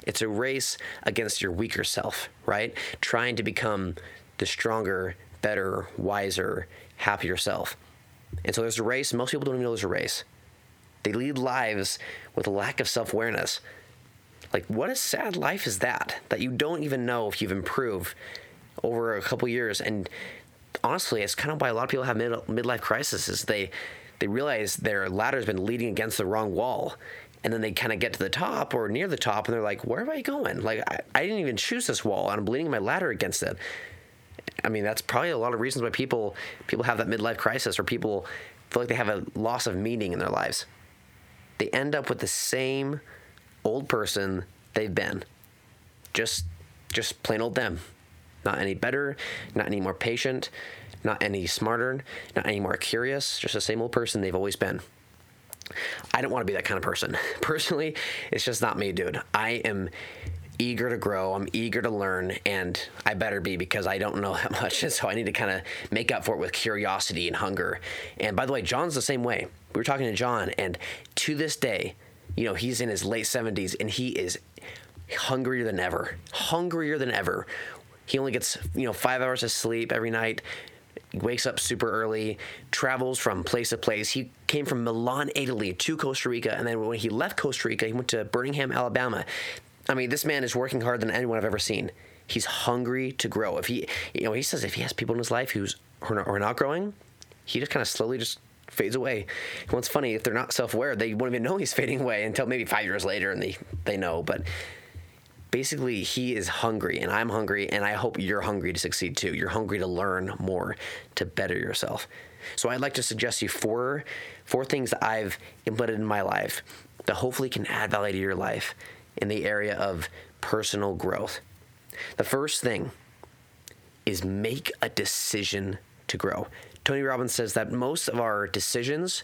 It's a race against your weaker self, right? Trying to become the stronger, better, wiser, happier self. And so there's a race. Most people don't even know there's a race. They lead lives with a lack of self-awareness. Like what a sad life is that, that you don't even know if you've improved over a couple years. And honestly, it's kind of why a lot of people have midlife crises. They, they realize their ladder has been leading against the wrong wall. And then they kind of get to the top or near the top, and they're like, "Where am I going? Like, I, I didn't even choose this wall, and I'm leaning my ladder against it." I mean, that's probably a lot of reasons why people people have that midlife crisis, or people feel like they have a loss of meaning in their lives. They end up with the same old person they've been, just just plain old them, not any better, not any more patient, not any smarter, not any more curious. Just the same old person they've always been. I don't want to be that kind of person. Personally, it's just not me, dude. I am eager to grow. I'm eager to learn, and I better be because I don't know that much. And so I need to kind of make up for it with curiosity and hunger. And by the way, John's the same way. We were talking to John, and to this day, you know, he's in his late 70s and he is hungrier than ever. Hungrier than ever. He only gets, you know, five hours of sleep every night, wakes up super early, travels from place to place. He, Came from Milan, Italy to Costa Rica, and then when he left Costa Rica, he went to Birmingham, Alabama. I mean, this man is working harder than anyone I've ever seen. He's hungry to grow. If he, you know, he says if he has people in his life who's who are not growing, he just kind of slowly just fades away. And what's funny if they're not self aware, they won't even know he's fading away until maybe five years later, and they they know. But basically, he is hungry, and I'm hungry, and I hope you're hungry to succeed too. You're hungry to learn more to better yourself. So I'd like to suggest you four. Four things that I've implemented in my life that hopefully can add value to your life in the area of personal growth. The first thing is make a decision to grow. Tony Robbins says that most of our decisions,